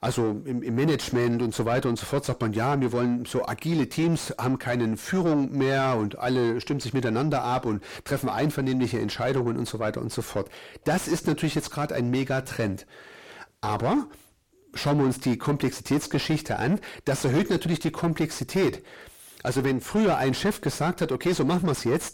also im Management und so weiter und so fort, sagt man, ja, wir wollen so agile Teams, haben keine Führung mehr und alle stimmen sich miteinander ab und treffen einvernehmliche Entscheidungen und so weiter und so fort. Das ist natürlich jetzt gerade ein Megatrend. Aber Schauen wir uns die Komplexitätsgeschichte an. Das erhöht natürlich die Komplexität. Also, wenn früher ein Chef gesagt hat, okay, so machen wir es jetzt,